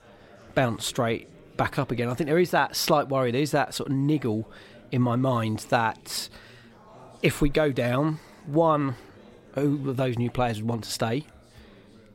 bounce straight back up again. I think there is that slight worry, there is that sort of niggle in my mind that if we go down, one, who of those new players would want to stay,